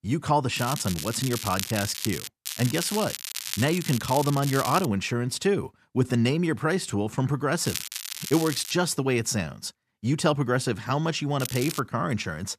you call the shots on what's in your podcast queue. And guess what? Now you can call them on your auto insurance too with the Name Your Price tool from Progressive. It works just the way it sounds. You tell Progressive how much you want to pay for car insurance,